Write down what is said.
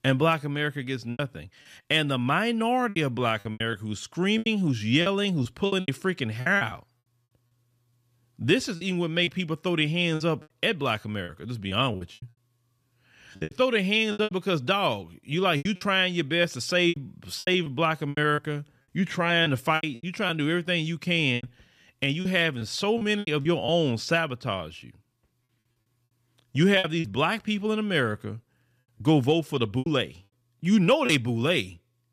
and black America gets nothing and the minority of black America who's screaming who's yelling who's pulling their freaking hair out this is even what make people throw their hands up at black America just be beyond with you They throw their hands up because dog, you like you trying your best to save save Black America. You trying to fight. You trying to do everything you can, and you having so many of your own sabotage you. You have these Black people in America go vote for the boule. You know they boule.